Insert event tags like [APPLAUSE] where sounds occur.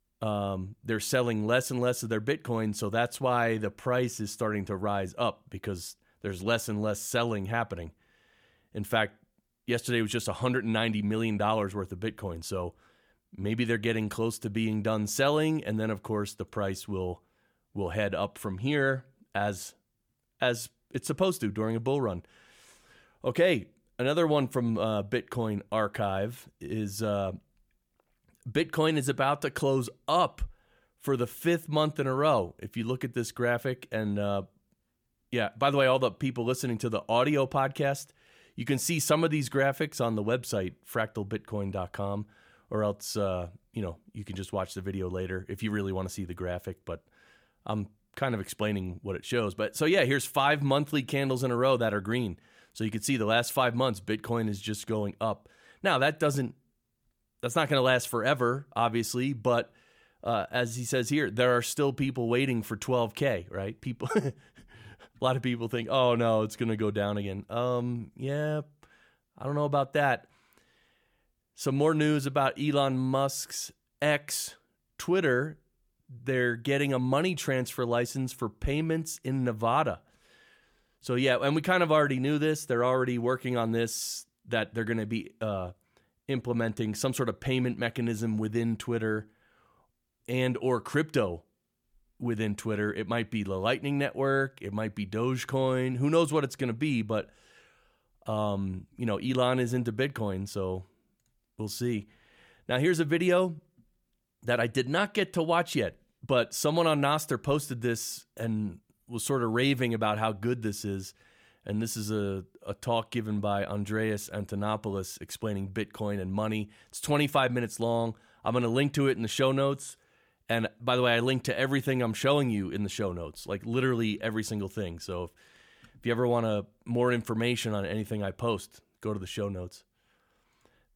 um, they're selling less and less of their Bitcoin. So that's why the price is starting to rise up because there's less and less selling happening. In fact. Yesterday was just 190 million dollars worth of Bitcoin, so maybe they're getting close to being done selling. And then, of course, the price will will head up from here as as it's supposed to during a bull run. Okay, another one from uh, Bitcoin archive is uh, Bitcoin is about to close up for the fifth month in a row. If you look at this graphic, and uh, yeah, by the way, all the people listening to the audio podcast you can see some of these graphics on the website fractalbitcoin.com or else uh, you know you can just watch the video later if you really want to see the graphic but i'm kind of explaining what it shows but so yeah here's five monthly candles in a row that are green so you can see the last five months bitcoin is just going up now that doesn't that's not going to last forever obviously but uh, as he says here, there are still people waiting for 12k, right? People, [LAUGHS] a lot of people think, oh no, it's gonna go down again. Um, yeah, I don't know about that. Some more news about Elon Musk's ex, Twitter. They're getting a money transfer license for payments in Nevada. So yeah, and we kind of already knew this. They're already working on this that they're gonna be uh, implementing some sort of payment mechanism within Twitter. And or crypto within Twitter, it might be the Lightning Network, it might be Dogecoin, who knows what it's going to be. But um, you know, Elon is into Bitcoin, so we'll see. Now, here's a video that I did not get to watch yet, but someone on Noster posted this and was sort of raving about how good this is. And this is a, a talk given by Andreas Antonopoulos explaining Bitcoin and money. It's 25 minutes long. I'm going to link to it in the show notes. And by the way, I link to everything I'm showing you in the show notes, like literally every single thing. So if, if you ever want more information on anything I post, go to the show notes.